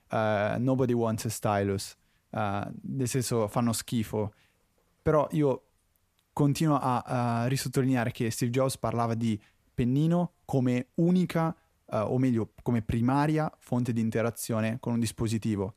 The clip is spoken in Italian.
Nobody wants a Stylus, uh, nel senso fanno schifo, però io continuo a, a risottolineare che Steve Jobs parlava di Pennino come unica... Uh, o meglio come primaria fonte di interazione con un dispositivo